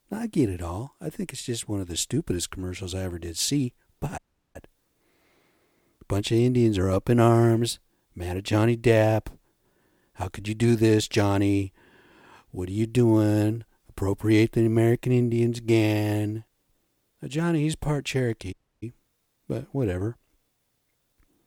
I get it all. I think it's just one of the stupidest commercials I ever did see, but. Bunch of Indians are up in arms, mad at Johnny Depp. How could you do this, Johnny? What are you doing? Appropriate the American Indians again. Now Johnny he's part Cherokee, but whatever.